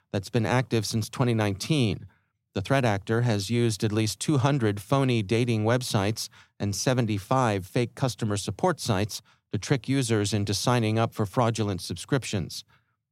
that's been active since 2019. The threat actor has used at least 200 phony dating websites and 75 fake customer support sites to trick users into signing up for fraudulent subscriptions.